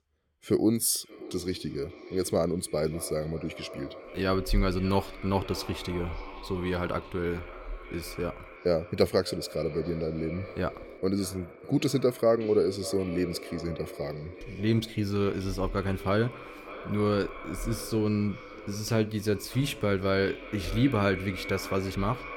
für uns das Richtige? Und jetzt mal an uns beiden sozusagen mal durchgespielt. Ja, beziehungsweise noch, noch das Richtige, so wie er halt aktuell ist, ja. Ja, hinterfragst du das gerade bei dir in deinem Leben? Ja. Und ist es ein gutes Hinterfragen oder ist es so ein Lebenskrise-Hinterfragen? Lebenskrise ist es auf gar keinen Fall. Nur, es ist so ein. Es ist halt dieser Zwiespalt, weil ich liebe halt wirklich das, was ich mache.